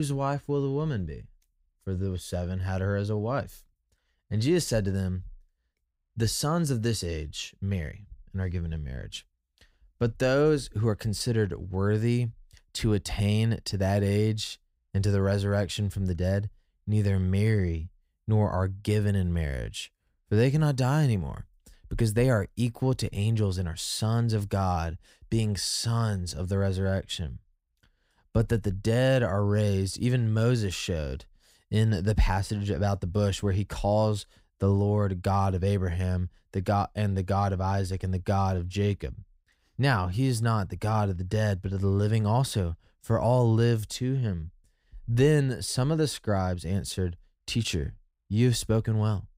wife will the woman be for the seven had her as a wife and jesus said to them the sons of this age marry and are given in marriage but those who are considered worthy to attain to that age and to the resurrection from the dead neither marry nor are given in marriage for they cannot die anymore because they are equal to angels and are sons of God being sons of the resurrection but that the dead are raised even Moses showed in the passage about the bush where he calls the Lord God of Abraham the God and the God of Isaac and the God of Jacob now he is not the God of the dead but of the living also for all live to him then some of the scribes answered teacher you have spoken well,